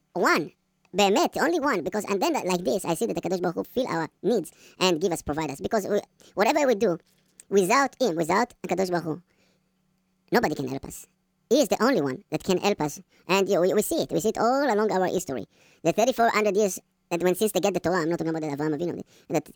one. Beemet only one because and then that, like this I see that the Kadosh Baruch Hu fill our needs and give us provide us because we, whatever we do without Him without Kadosh Baruch Hu, nobody can help us He is the only one that can help us and you know, we we see it we see it all along our history the thirty four hundred years that when since they get the Torah I'm not talking about the Avraham Avinu that